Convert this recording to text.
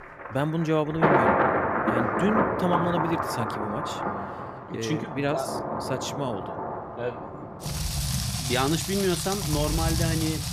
Ben bunun cevabını bilmiyorum. Yani dün tamamlanabilirdi sanki bu maç. Çünkü ee, biraz daha, saçma oldu. Yani, yanlış bilmiyorsam normalde hani